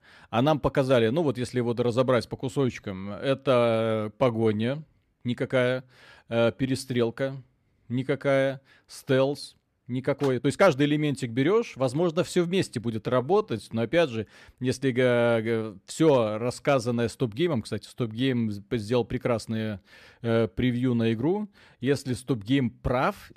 а нам показали ну вот если его вот разобрать по кусочкам это погоня никакая перестрелка никакая стелс никакой. То есть каждый элементик берешь, возможно, все вместе будет работать. Но опять же, если все рассказанное стоп-геймом, кстати, стоп-гейм сделал прекрасное превью на игру. Если стоп-гейм прав,